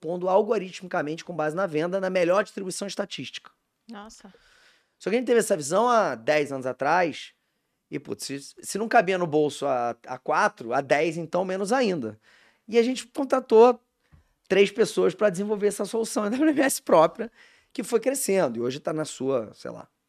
algoritmicamente com base na venda, na melhor distribuição estatística. Nossa. Só que a gente teve essa visão há 10 anos atrás. E, putz, se, se não cabia no bolso a 4, a 10 então menos ainda. E a gente contratou três pessoas para desenvolver essa solução. É WMS própria, que foi crescendo. E hoje está na sua, sei lá,